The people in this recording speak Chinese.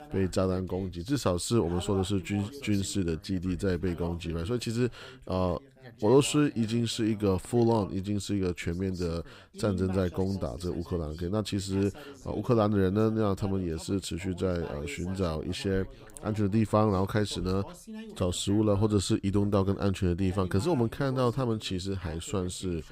被炸弹攻击，至少是我们说的是军军事的基地在被攻击嘛所以其实，呃，俄罗斯已经是一个 full on，已经是一个全面的战争在攻打这个、乌克兰。那其实、呃，乌克兰的人呢，那样他们也是持续在呃寻找一些安全的地方，然后开始呢。找食物了，或者是移动到更安全的地方。可是我们看到他们其实还算是